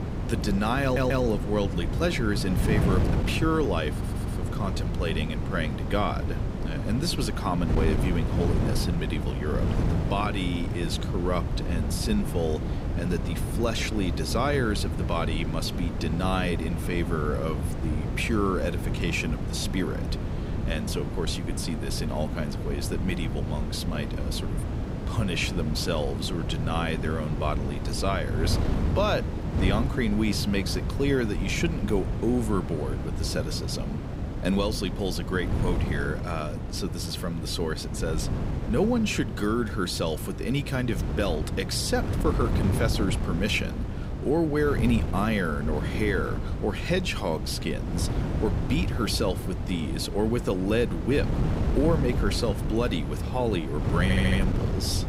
the denial of worldly pleasures in favor of the pure life of contemplating and praying to God. And this was a common way of viewing holiness in medieval Europe that the body is corrupt and sinful, and that the fleshly desires of the body must be denied in favor of the pure edification of the spirit. And so, of course, you could see this in all kinds of ways that medieval monks might uh, sort of punish themselves or deny their own bodily desires, but the Ancrine Weese makes it clear that you shouldn't go overboard with asceticism. And Wellesley pulls a great quote here, uh, so this is from the source. it says, "No one should gird herself with any kind of belt except for her confessor's permission, or wear any iron or hair or hedgehog skins, or beat herself with these, or with a lead whip, or make herself bloody with holly or brambles.